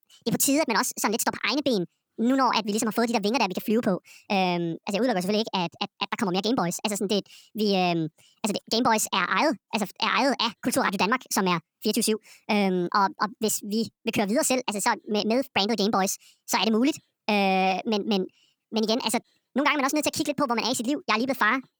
er, på tide, at man også sådan lidt står på egne ben, nu når at vi ligesom har fået de der vinger der vi kan flyve på øh, altså jeg udelukker selvfølgelig ikke at, at, at der kommer mere Gameboys altså sådan det vi øh, altså Gameboys er ejet altså er ejet af Kulturradio Danmark som er 24 øh, og og hvis vi vil køre videre selv altså så med, med branded Gameboys så er det muligt øh, men men men igen altså nogle gange er man også nødt til at kigge lidt på, hvor man er i sit liv. Jeg er lige blevet far.